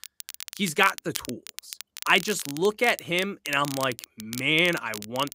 he's got the tools. I just look at him and I'm like, man, I want